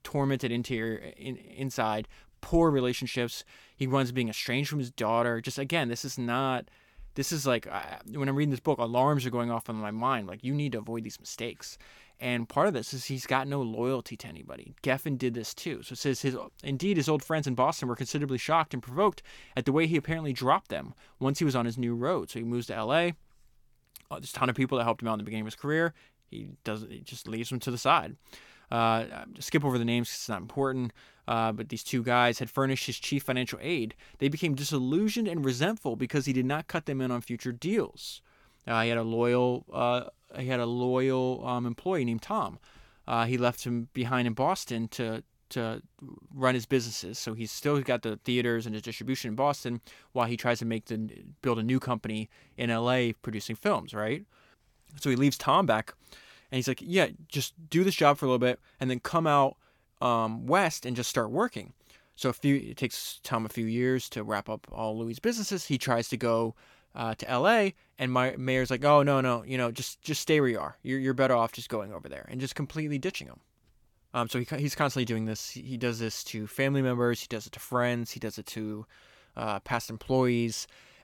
tormented interior, in, inside poor relationships he runs being estranged from his daughter just again this is not this is like uh, when i'm reading this book alarms are going off in my mind like you need to avoid these mistakes and part of this is he's got no loyalty to anybody geffen did this too so it says his indeed his old friends in boston were considerably shocked and provoked at the way he apparently dropped them once he was on his new road so he moves to la oh, there's a ton of people that helped him out in the beginning of his career he doesn't he just leaves them to the side uh I skip over the names cause it's not important uh, but these two guys had furnished his chief financial aid. They became disillusioned and resentful because he did not cut them in on future deals. Uh, he had a loyal, uh, he had a loyal um, employee named Tom. Uh, he left him behind in Boston to to run his businesses. So he's still got the theaters and the distribution in Boston while he tries to make the build a new company in LA producing films, right? So he leaves Tom back, and he's like, "Yeah, just do this job for a little bit and then come out." Um, west and just start working. So, a few, it takes Tom a few years to wrap up all Louis' businesses. He tries to go, uh, to LA, and my mayor's like, Oh, no, no, you know, just just stay where you are. You're, you're better off just going over there and just completely ditching him. Um, so he, he's constantly doing this. He does this to family members, he does it to friends, he does it to, uh, past employees.